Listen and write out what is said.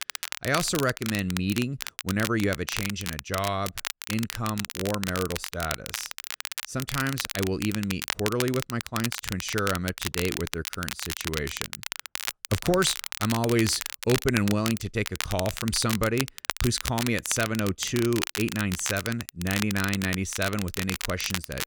I also recommend meeting whenever you have a change in a job, income, or marital status. Sometimes I will even meet quarterly with my clients to ensure I'm up to date with their current situation. Of course, I'm always open and willing to take a call from somebody. Please call me at 702-897-9997 with any questions that